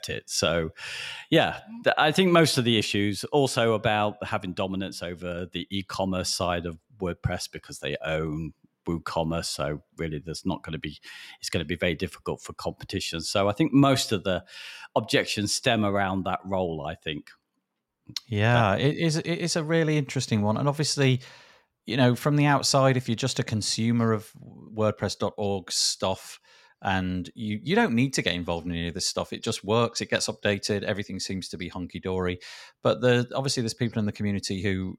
it so yeah i think most of the issues also about having dominance over the e-commerce side of wordpress because they own woocommerce so really there's not going to be it's going to be very difficult for competition so i think most of the objections stem around that role i think yeah that, it is it's a really interesting one and obviously you know from the outside if you're just a consumer of wordpress.org stuff and you, you don't need to get involved in any of this stuff. It just works, it gets updated, everything seems to be hunky-dory. But the, obviously there's people in the community who